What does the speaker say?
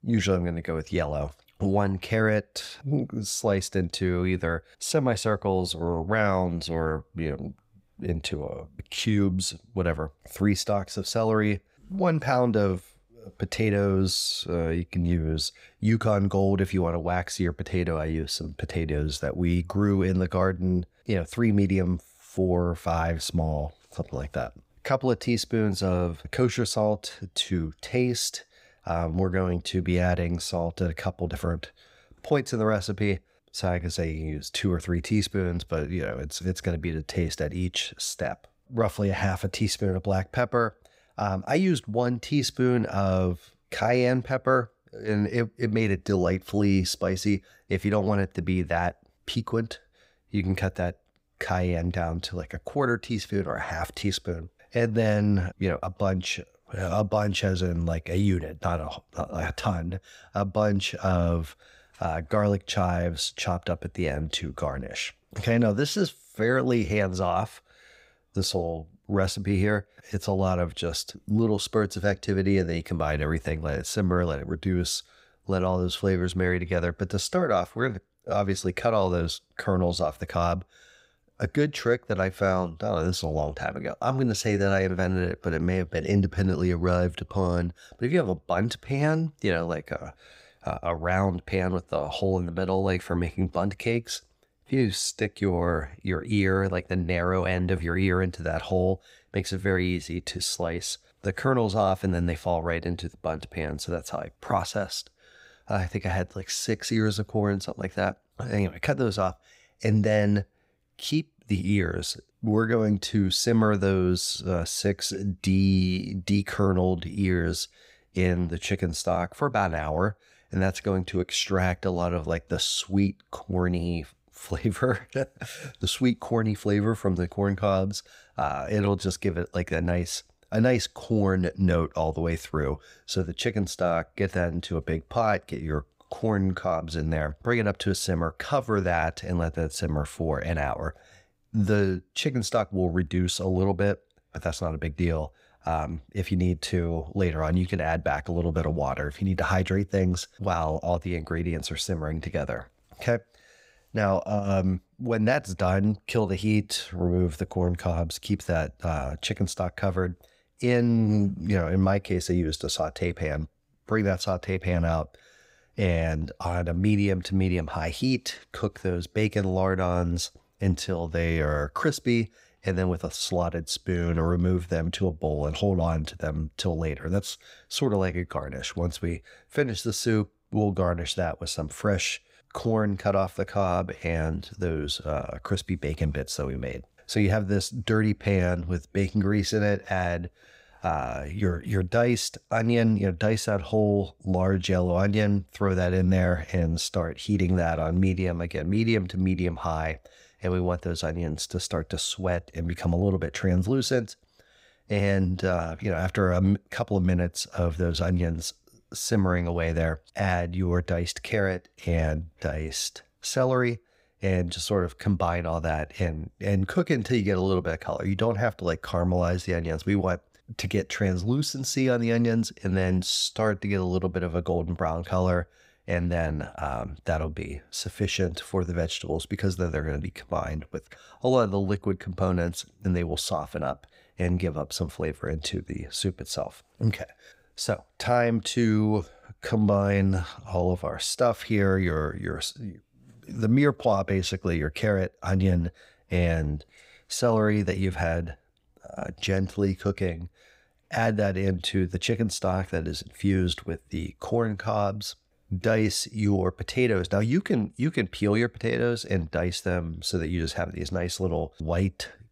usually I'm going to go with yellow. One carrot, sliced into either semicircles or rounds or you know, into uh, cubes, whatever. Three stalks of celery. One pound of. Potatoes. Uh, you can use Yukon Gold if you want a waxier potato. I use some potatoes that we grew in the garden. You know, three medium, four, five small, something like that. A couple of teaspoons of kosher salt to taste. Um, we're going to be adding salt at a couple different points in the recipe. So I can say you can use two or three teaspoons, but you know, it's it's going to be to taste at each step. Roughly a half a teaspoon of black pepper. Um, I used one teaspoon of cayenne pepper and it, it made it delightfully spicy. If you don't want it to be that piquant, you can cut that cayenne down to like a quarter teaspoon or a half teaspoon. And then, you know, a bunch, a bunch as in like a unit, not a, not a ton, a bunch of uh, garlic chives chopped up at the end to garnish. Okay, now this is fairly hands off this whole recipe here it's a lot of just little spurts of activity and then you combine everything let it simmer let it reduce let all those flavors marry together but to start off we're gonna obviously cut all those kernels off the cob a good trick that i found oh, this is a long time ago i'm going to say that i invented it but it may have been independently arrived upon but if you have a bundt pan you know like a, a round pan with a hole in the middle like for making bundt cakes you stick your your ear like the narrow end of your ear into that hole makes it very easy to slice the kernels off and then they fall right into the bunt pan so that's how i processed uh, i think i had like 6 ears of corn something like that anyway cut those off and then keep the ears we're going to simmer those uh, 6 d de ears in the chicken stock for about an hour and that's going to extract a lot of like the sweet corny Flavor the sweet corny flavor from the corn cobs. Uh, it'll just give it like a nice a nice corn note all the way through. So the chicken stock, get that into a big pot. Get your corn cobs in there. Bring it up to a simmer. Cover that and let that simmer for an hour. The chicken stock will reduce a little bit, but that's not a big deal. Um, if you need to later on, you can add back a little bit of water if you need to hydrate things while all the ingredients are simmering together. Okay. Now,, um, when that's done, kill the heat, remove the corn cobs, keep that uh, chicken stock covered in, you know, in my case, I used a saute pan. Bring that saute pan out and on a medium to medium high heat, cook those bacon lardons until they are crispy, and then with a slotted spoon or remove them to a bowl and hold on to them till later. That's sort of like a garnish. Once we finish the soup, we'll garnish that with some fresh, corn cut off the cob and those uh, crispy bacon bits that we made so you have this dirty pan with bacon grease in it add uh, your your diced onion you know dice that whole large yellow onion throw that in there and start heating that on medium again medium to medium high and we want those onions to start to sweat and become a little bit translucent and uh, you know after a couple of minutes of those onions simmering away there add your diced carrot and diced celery and just sort of combine all that and and cook it until you get a little bit of color you don't have to like caramelize the onions we want to get translucency on the onions and then start to get a little bit of a golden brown color and then um, that'll be sufficient for the vegetables because then they're going to be combined with a lot of the liquid components and they will soften up and give up some flavor into the soup itself okay so time to combine all of our stuff here, your, your, the mirepoix basically, your carrot, onion, and celery that you've had uh, gently cooking. Add that into the chicken stock that is infused with the corn cobs. Dice your potatoes. Now you can, you can peel your potatoes and dice them so that you just have these nice little white